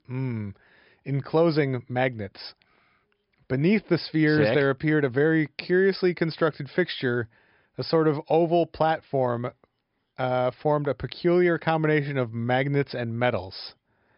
mm, enclosing magnets. Beneath the spheres, Check. there appeared a very curiously constructed fixture, a sort of oval platform, uh, formed a peculiar combination of magnets and metals